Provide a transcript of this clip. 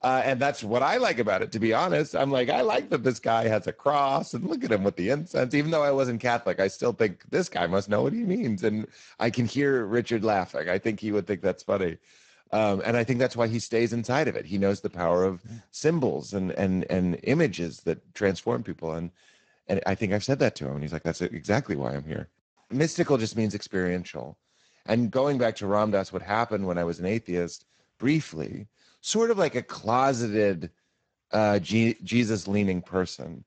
and that's what I like about it. To be honest, I'm like I like that this guy has a cross and look at him with the incense. Even though I wasn't Catholic, I still think this guy must know what he means, and I can hear Richard laughing. I think he would think that's funny, um, and I think that's why he stays inside of it. He knows the power of symbols and and and images that transform people, and and I think I've said that to him, and he's like, "That's exactly why I'm here." Mystical just means experiential. And going back to Ramdas, what happened when I was an atheist, briefly, sort of like a closeted, uh, G- Jesus leaning person.